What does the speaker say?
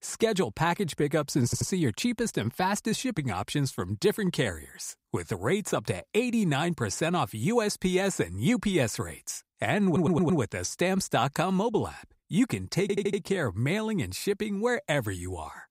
Schedule package pickups and see your cheapest and fastest shipping options from different carriers with rates up to 89% off USPS and UPS rates. And with the stamps.com mobile app, you can take care of mailing and shipping wherever you are.